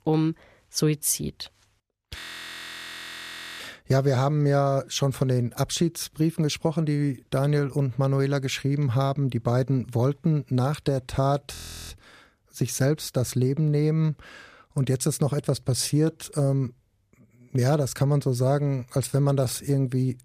um Suizid. Ja, wir haben ja schon von den Abschiedsbriefen gesprochen, die Daniel und Manuela geschrieben haben. Die beiden wollten nach der Tat. Sich selbst das Leben nehmen und jetzt ist noch etwas passiert. Ähm, ja, das kann man so sagen, als wenn man das irgendwie